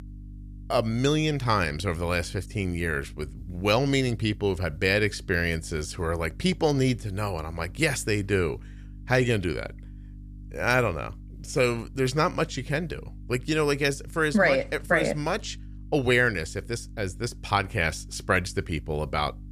a million times over the last 15 years with well meaning people who have had bad experiences who are like people need to know and i'm like yes they do how are you going to do that i don't know so there's not much you can do like you know like as for as, right. much, for right. as much awareness if this as this podcast spreads to people about